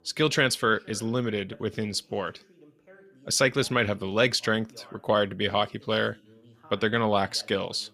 Skill transfer is limited within sport. A cyclist might have the leg strength required to be a hockey player, but they're going to lack skills.